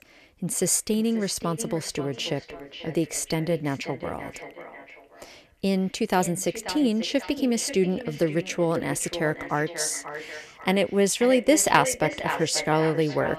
in sustaining responsible stewardship of the extended natural world. In 2016, Schiff became a student of the ritual and esoteric arts, and it was really this aspect of her scholarly